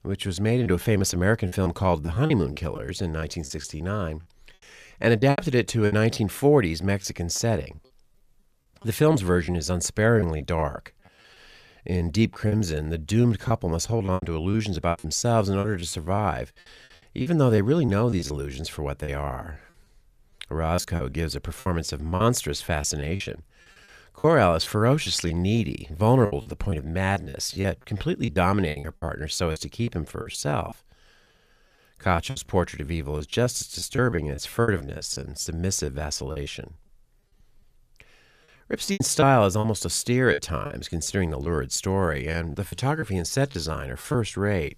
which was made into a famous American film called The Honeymoon Killers in 1969, and adapted it to a 1940s Mexican setting. The film's version is unsparingly dark. In Deep Crimson, the doomed couple must hold on to illusions about themselves in order to survive even though they really know these illusions for what they are. Roscoe gives a performance of monstrous fascination. Coral is ferociously needy, vulnerable to the point of madness, yet completely dominating her partner so as to keep him for herself. Cacho's portrait of evil is just as disturbing in its furtiveness and submissive vacillation. Ripstein's style is almost austere at times, considering the lurid story, and the photography and set design are